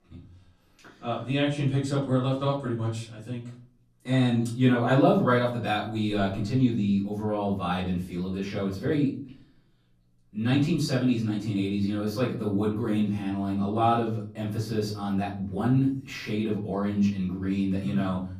me uh, the action picks up where it left off pretty much I think and, you know, I love right off the bat, we uh, continue the overall vibe and feel of this show. It's very 1970s, 1980s. You know, it's like the wood grain paneling, a lot of emphasis on that one shade of orange and green that, you know,